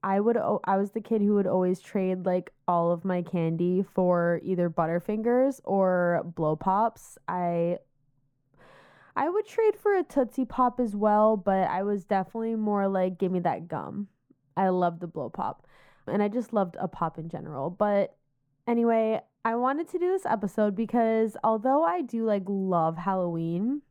I would I was the kid who would always trade like all of my candy for either butterfingers or blow pops. I I would trade for a Tootsie pop as well, but I was definitely more like give me that gum. I love the blow pop. And I just loved a pop in general. But anyway, I wanted to do this episode because although I do like love Halloween